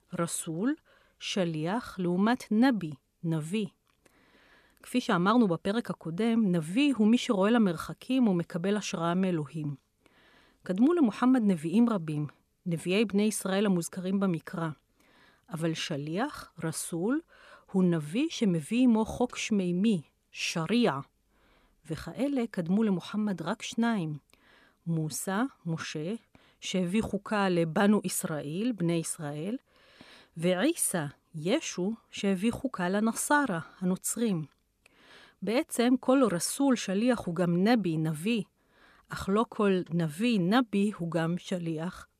רסול, שליח, לעומת נבי, נביא. נביא. כפי שאמרנו בפרק הקודם, נביא הוא מי שרואה למרחקים ומקבל השראה מאלוהים. קדמו למוחמד נביאים רבים, נביאי בני ישראל המוזכרים במקרא. אבל שליח, רסול, הוא נביא שמביא עמו חוק שמימי, שריע. וכאלה קדמו למוחמד רק שניים. מוסא, משה, שהביא חוקה לבנו ישראל, בני ישראל, ועיסא, ישו, שהביא חוקה לנסרה, הנוצרים. בעצם כל רסול שליח הוא גם נבי, נביא, אך לא כל נבי, נבי, הוא גם שליח